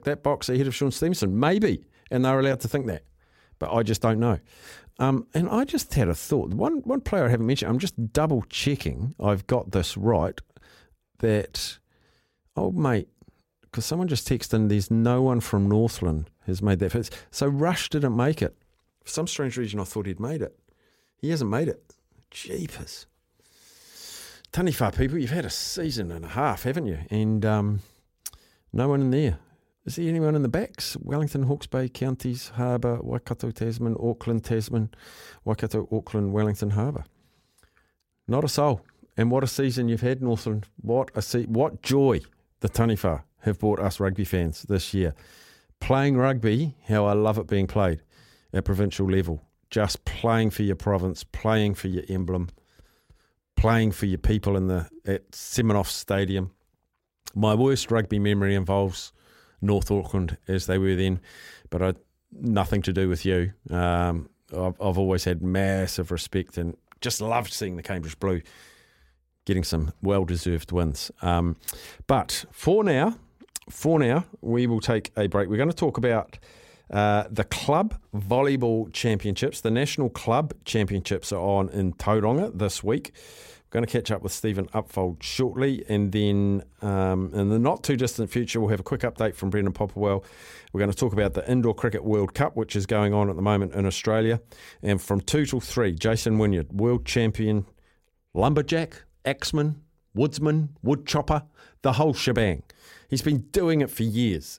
that box ahead of Sean Stevenson? Maybe. And they're allowed to think that. But I just don't know. Um, and I just had a thought. One, one player I haven't mentioned, I'm just double checking I've got this right. That old oh mate, because someone just texted, and there's no one from Northland has made that. Place. So Rush didn't make it. For some strange reason, I thought he'd made it. He hasn't made it. Jeepers. Taniwha people, you've had a season and a half, haven't you? And um, no one in there. Is there anyone in the backs? Wellington, Hawke's Bay, Counties, Harbour, Waikato, Tasman, Auckland, Tasman, Waikato, Auckland, Wellington, Harbour. Not a soul. And what a season you've had, Northland. What, a se- what joy the Taniwha have brought us rugby fans this year. Playing rugby, how I love it being played at provincial level. Just playing for your province, playing for your emblem playing for your people in the, at Seminoff Stadium. My worst rugby memory involves North Auckland as they were then, but I, nothing to do with you. Um, I've, I've always had massive respect and just loved seeing the Cambridge Blue getting some well-deserved wins. Um, but for now, for now, we will take a break. We're going to talk about uh, the club volleyball championships, the national club championships are on in Tauranga this week. We're going to catch up with Stephen Upfold shortly. And then um, in the not too distant future, we'll have a quick update from Brendan Popperwell. We're going to talk about the Indoor Cricket World Cup, which is going on at the moment in Australia. And from two to three, Jason Winyard, world champion, lumberjack, axeman, woodsman, woodchopper, the whole shebang. He's been doing it for years,